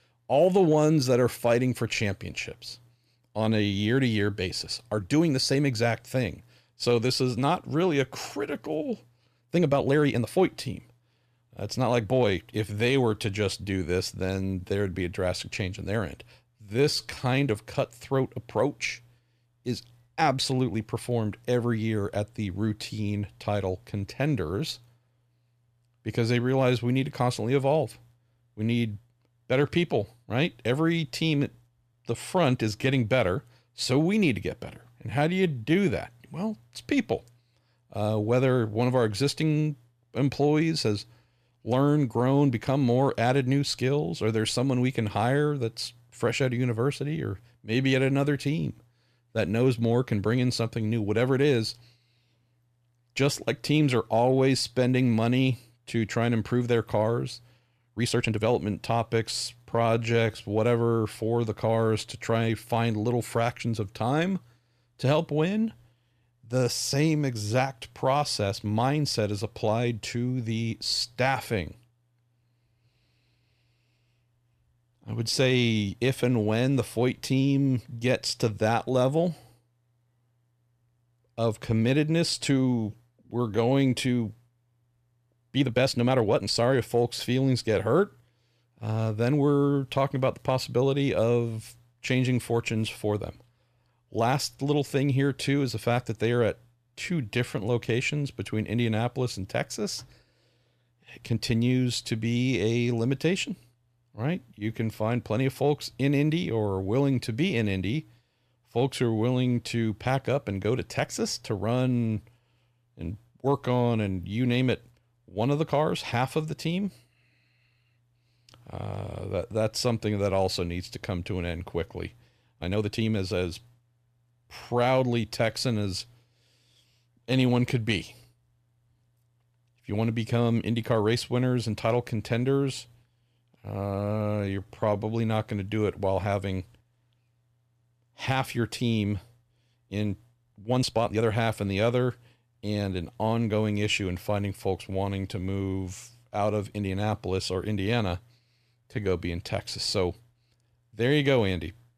all the ones that are fighting for championships on a year-to-year basis are doing the same exact thing. So this is not really a critical thing about Larry and the Foyt team. It's not like, boy, if they were to just do this, then there'd be a drastic change in their end. This kind of cutthroat approach is absolutely performed every year at the routine title contenders because they realize we need to constantly evolve. We need. Better people, right? Every team at the front is getting better, so we need to get better. And how do you do that? Well, it's people. Uh, whether one of our existing employees has learned, grown, become more, added new skills, or there's someone we can hire that's fresh out of university, or maybe at another team that knows more, can bring in something new, whatever it is, just like teams are always spending money to try and improve their cars research and development topics projects whatever for the cars to try find little fractions of time to help win the same exact process mindset is applied to the staffing i would say if and when the foit team gets to that level of committedness to we're going to be the best no matter what, and sorry if folks' feelings get hurt. Uh, then we're talking about the possibility of changing fortunes for them. Last little thing here, too, is the fact that they are at two different locations between Indianapolis and Texas. It continues to be a limitation, right? You can find plenty of folks in Indy or are willing to be in Indy. Folks who are willing to pack up and go to Texas to run and work on and you name it one of the cars half of the team uh, that, that's something that also needs to come to an end quickly i know the team is as proudly texan as anyone could be if you want to become indycar race winners and title contenders uh, you're probably not going to do it while having half your team in one spot the other half in the other and an ongoing issue in finding folks wanting to move out of indianapolis or indiana to go be in texas. so there you go andy